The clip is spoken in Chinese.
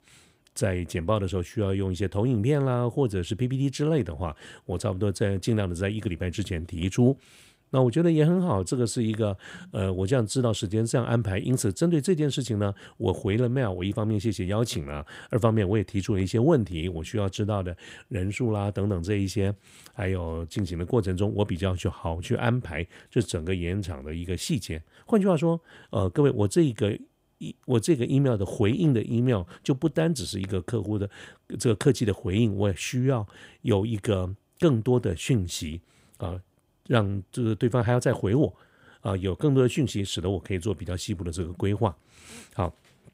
在简报的时候需要用一些投影片啦，或者是 PPT 之类的话，我差不多在尽量的在一个礼拜之前提出。那我觉得也很好，这个是一个，呃，我这样知道时间这样安排，因此针对这件事情呢，我回了 mail，我一方面谢谢邀请了，二方面我也提出了一些问题，我需要知道的人数啦等等这一些，还有进行的过程中，我比较就好去安排这整个演讲的一个细节。换句话说，呃，各位，我这一个一我这个 email 的回应的 email 就不单只是一个客户的这个客气的回应，我也需要有一个更多的讯息，啊。让这个对方还要再回我，啊、呃，有更多的讯息，使得我可以做比较细部的这个规划，好